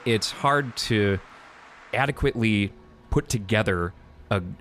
it's hard to adequately put together a,